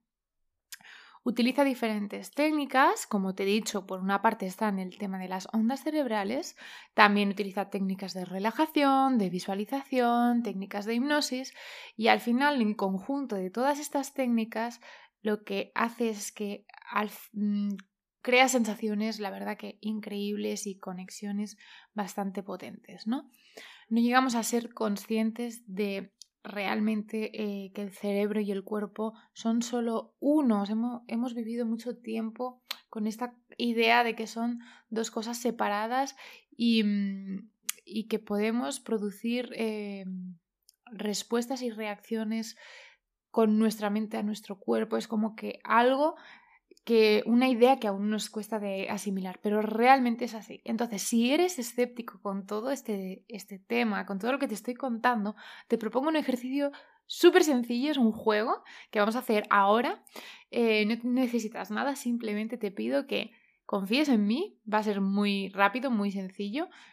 Utiliza diferentes técnicas, como te he dicho, por una parte está en el tema de las ondas cerebrales, también utiliza técnicas de relajación, de visualización, técnicas de hipnosis y al final en conjunto de todas estas técnicas lo que hace es que al... crea sensaciones, la verdad que increíbles y conexiones bastante potentes. No, no llegamos a ser conscientes de... Realmente, eh, que el cerebro y el cuerpo son solo unos. Hemos, hemos vivido mucho tiempo con esta idea de que son dos cosas separadas y, y que podemos producir eh, respuestas y reacciones con nuestra mente a nuestro cuerpo. Es como que algo que una idea que aún nos cuesta de asimilar, pero realmente es así. Entonces, si eres escéptico con todo este, este tema, con todo lo que te estoy contando, te propongo un ejercicio súper sencillo, es un juego que vamos a hacer ahora. Eh, no necesitas nada, simplemente te pido que confíes en mí, va a ser muy rápido, muy sencillo,